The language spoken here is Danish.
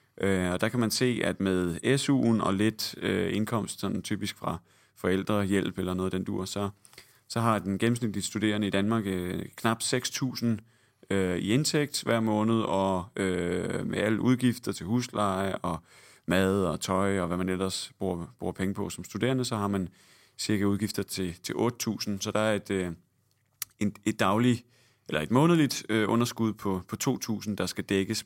og der kan man se, at med SU'en og lidt uh, indkomst, sådan typisk fra forældrehjælp eller noget den duer, så så har den gennemsnitlige studerende i Danmark øh, knap 6.000 øh, i indtægt hver måned, og øh, med alle udgifter til husleje og mad og tøj og hvad man ellers bruger, bruger penge på som studerende, så har man cirka udgifter til, til 8.000. Så der er et, øh, et, et dagligt eller et månedligt øh, underskud på på 2.000, der skal dækkes